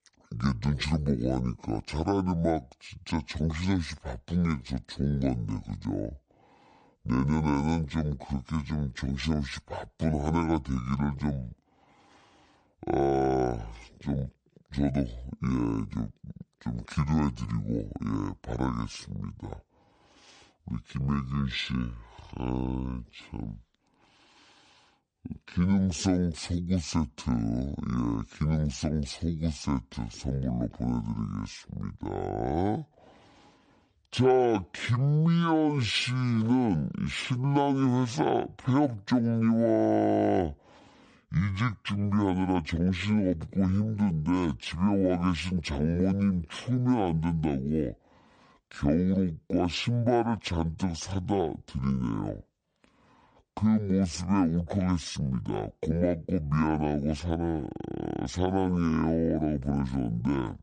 이게 눈치를 보고 하니까 차라리 막 진짜 정신없이 바쁜 게더 좋은 건데, 그죠? 내년에는 좀 그렇게 좀 정신없이 바쁜 한 해가 되기를 좀, 아, 좀, 저도, 예, 좀, 좀 기도해 드리고, 예, 바라겠습니다. 우리 김혜균 씨, 아이 참. 기능성 소구 세트, 예, 기능성 소구 세트 선물로 보내드리겠습니다. 자, 김미연 씨는 신랑이 회사 폐업 정리와 이직 준비하느라 정신없고 힘든데 집에 와 계신 장모님 추우면 안 된다고 겨울 옷과 신발을 잔뜩 사다 드리네요 그 모습에 울컥했습니다 고맙고 미안하고 사나, 어, 사랑해요라고 보내주셨는데